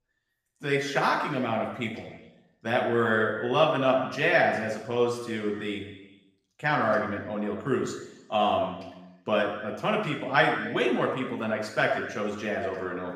a shocking amount of people that were loving up jazz as opposed to the counter argument, O'Neill Cruz. Um, but a ton of people, i way more people than I expected chose jazz over o-